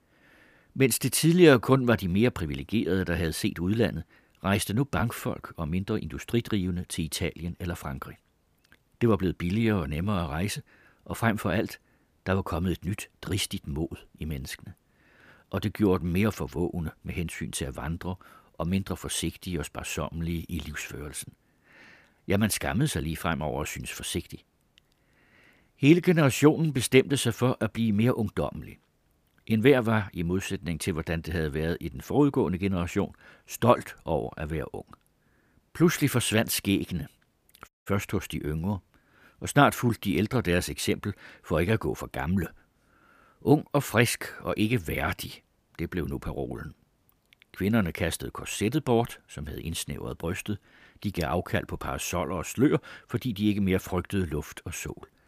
Mens det tidligere kun var de mere privilegerede, der havde set udlandet, rejste nu bankfolk og mindre industridrivende til Italien eller Frankrig. Det var blevet billigere og nemmere at rejse, og frem for alt, der var kommet et nyt, dristigt mod i menneskene. Og det gjorde dem mere forvågende med hensyn til at vandre og mindre forsigtige og sparsommelige i livsførelsen. Ja, man skammede sig lige frem over at synes forsigtig. Hele generationen bestemte sig for at blive mere ungdommelig. En hver var, i modsætning til hvordan det havde været i den foregående generation, stolt over at være ung. Pludselig forsvandt skæggene, først hos de yngre, og snart fulgte de ældre deres eksempel for ikke at gå for gamle. Ung og frisk og ikke værdig, det blev nu parolen. Kvinderne kastede korsettet bort, som havde indsnævret brystet. De gav afkald på parasoller og slør, fordi de ikke mere frygtede luft og sol.